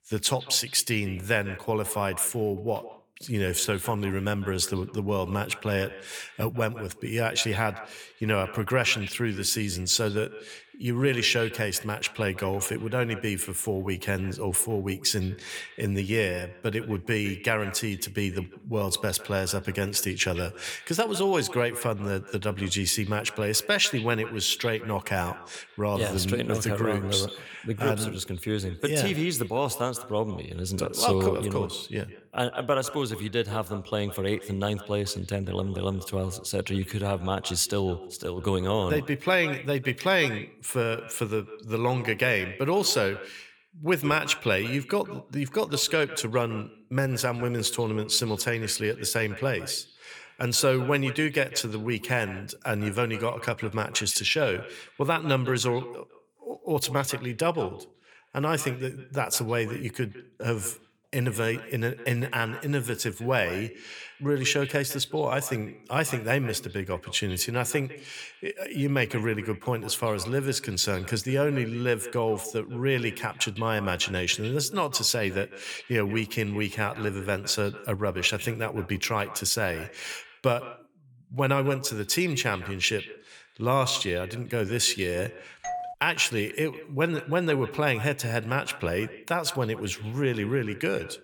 the top 16 then qualified for what? you know, so fondly remember as the, the world match play at, at wentworth, but you actually had, you know, a progression through the season so that you really showcased match play golf. it would only be for four weekends or four weeks in, in the year, but it would be guaranteed to be the world's best players up against each other because that was always great fun, the the wgc match play, especially when it was straight knockout rather yeah, than knockout the, groups. The, the groups. the groups are just confusing. but yeah. tv is the boss. that's the problem, ian. isn't it? Well, so, of you course, know, yeah. But I suppose if you did have them playing for eighth and ninth place and tenth, eleventh, eleventh, twelfth, cetera, you could have matches still still going on. They'd be playing. They'd be playing for for the, the longer game. But also, with match play, you've got you've got the scope to run men's and women's tournaments simultaneously at the same place. And so, when you do get to the weekend and you've only got a couple of matches to show, well, that number is all, automatically doubled. And I think that that's a way that you could have. Innovate in, a, in an innovative way, really showcase the sport. I think I think they missed a big opportunity, and I think you make a really good point as far as Live is concerned. Because the only Live golf that really captured my imagination, and that's not to say that you know week in week out Live events are, are rubbish. I think that would be trite to say. But when I went to the team championship last year, I didn't go this year. Actually, it when when they were playing head to head match play, that's when it was really really good,